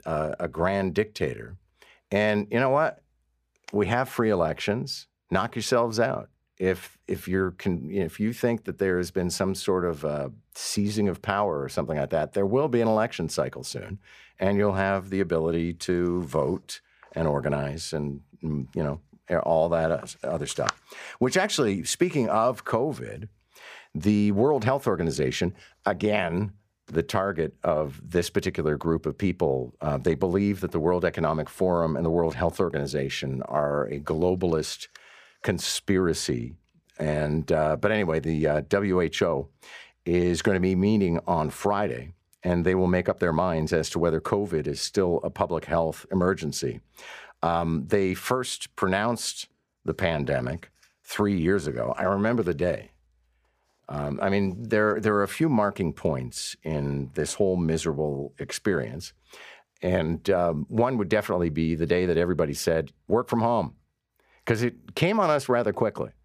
a, a grand dictator. And you know what? We have free elections. Knock yourselves out. If if you're if you think that there has been some sort of a seizing of power or something like that, there will be an election cycle soon, and you'll have the ability to vote and organize and you know all that other stuff. Which actually, speaking of COVID, the World Health Organization, again, the target of this particular group of people, uh, they believe that the World Economic Forum and the World Health Organization are a globalist conspiracy and uh, but anyway, the uh, WHO is going to be meeting on Friday and they will make up their minds as to whether COVID is still a public health emergency. Um, they first pronounced the pandemic three years ago. I remember the day. Um, I mean there, there are a few marking points in this whole miserable experience. and um, one would definitely be the day that everybody said, work from home. Because it came on us rather quickly.